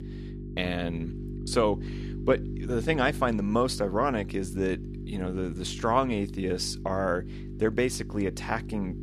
and so. But the thing I find the most ironic is that you know the, the strong atheists are they're basically attacking